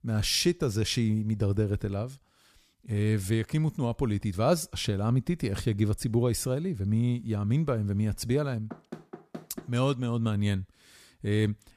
מהשיט הזה שהיא מתדרדרת אליו. ויקימו תנועה פוליטית, ואז השאלה האמיתית היא איך יגיב הציבור הישראלי ומי יאמין בהם ומי יצביע להם. מאוד מאוד מעניין.